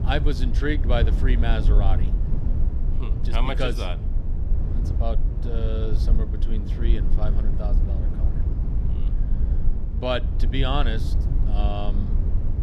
I was intrigued by the free Maserati. How much is that? That's about uh, somewhere between three and five hundred thousand dollar car. Mm. But to be honest, um,